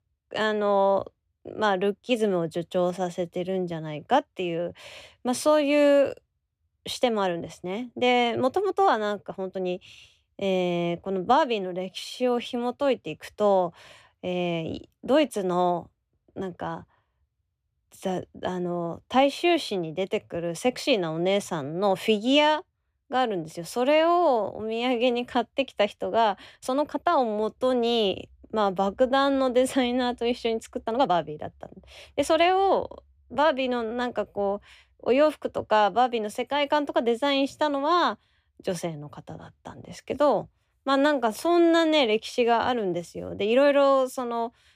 あの、まあ、ルッキズムを助長させてるんじゃないかっていう、まあ、そういう視点もあるんですね。で、もともとはなんか、本当に、えー、このバービーの歴史を紐解いていくと、えー、ドイツのなんか。だあの大衆紙に出てくるセクシーなお姉さんのフィギュアがあるんですよ。それをお土産に買ってきた人がその型をもとに、まあ、爆弾のデザイナーと一緒に作ったのがバービーだったんで,でそれをバービーのなんかこうお洋服とかバービーの世界観とかデザインしたのは女性の方だったんですけどまあなんかそんなね歴史があるんですよ。でいろいろその